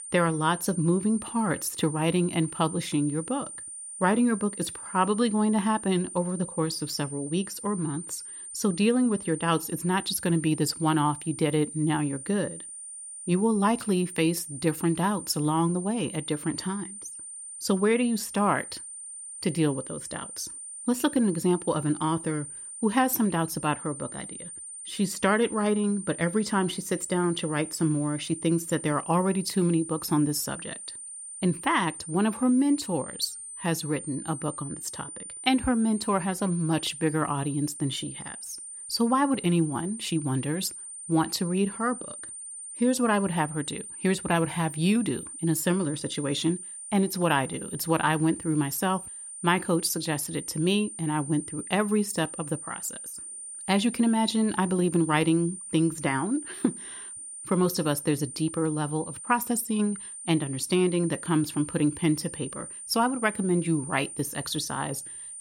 There are lots of moving parts to writing and publishing your book. Writing your book is probably going to happen over the course of several weeks or months, so dealing with your doubts is not just going to be this one off you did it, now you're good. You will likely face different doubts along the way at different times. So, where do you start to deal with those doubts? Let's look at an example of an author who has some doubts about her book idea. She started writing, but every time she sits down to write some more, she thinks that there are already too many books on this subject. In fact, one of her mentors has written a book on this topic, and her mentor has a much bigger audience than she has. So, why would anyone, she wonders, want to read her book? Here's what I would have her do. Here's what I would have you do in a similar situation. And it's what I do, it's what I went through myself. My coach suggested it to me, and I went through every step of the process. As you can imagine, I believe in writing things down. For most of us, there's a deeper level of processing and understanding that comes from putting pen to paper. So I would recommend you write this exercise